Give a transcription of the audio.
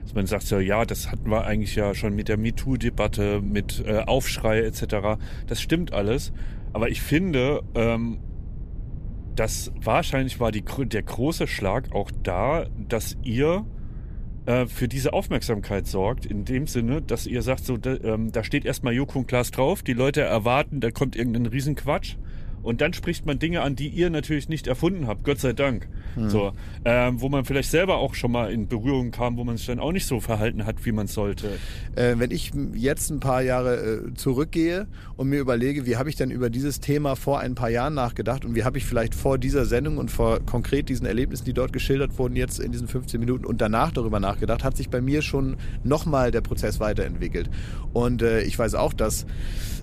Man sagt ja, so, ja, das hatten wir eigentlich ja schon mit der MeToo-Debatte, mit Aufschrei etc. Das stimmt alles. Aber ich finde, das wahrscheinlich war die, der große Schlag auch da, dass ihr für diese Aufmerksamkeit sorgt in dem Sinne, dass ihr sagt, so da, ähm, da steht erstmal Joko und Klaas drauf. Die Leute erwarten, da kommt irgendein Riesenquatsch. Und dann spricht man Dinge an, die ihr natürlich nicht erfunden habt, Gott sei Dank. Mhm. so, ähm, Wo man vielleicht selber auch schon mal in Berührung kam, wo man sich dann auch nicht so verhalten hat, wie man sollte. Äh, wenn ich jetzt ein paar Jahre äh, zurückgehe und mir überlege, wie habe ich denn über dieses Thema vor ein paar Jahren nachgedacht und wie habe ich vielleicht vor dieser Sendung und vor konkret diesen Erlebnissen, die dort geschildert wurden, jetzt in diesen 15 Minuten und danach darüber nachgedacht, hat sich bei mir schon nochmal der Prozess weiterentwickelt. Und äh, ich weiß auch, dass